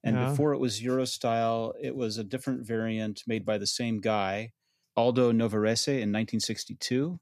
And yeah. before it was Eurostyle, it was a different variant made by the same guy, Aldo Novarese in